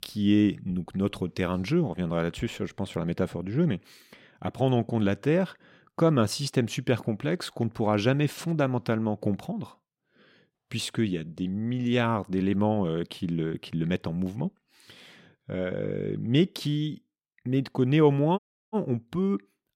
qui est donc notre terrain de jeu. On reviendra là-dessus, sur, je pense sur la métaphore du jeu, mais à prendre en compte la Terre comme un système super complexe qu'on ne pourra jamais fondamentalement comprendre, puisqu'il y a des milliards d'éléments euh, qui, le, qui le mettent en mouvement, euh, mais qui mais que néanmoins on peut